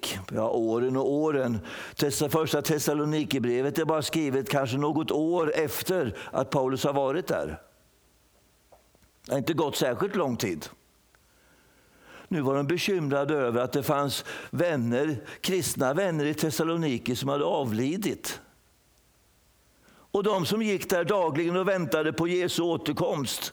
Ja, åren och åren... Första Thessalonikerbrevet är bara skrivet kanske något år efter att Paulus har varit där. Det har inte gått särskilt lång tid. Nu var de bekymrade över att det fanns vänner, kristna vänner i Thessaloniki som hade avlidit. Och de som gick där dagligen och väntade på Jesu återkomst.